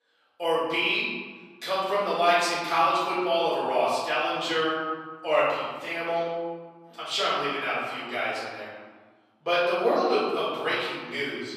or B come from the likes in college football of a Ross Dellinger or a Pete thammel I'm sure I'm leaving out a few guys in there. But the world of, of breaking news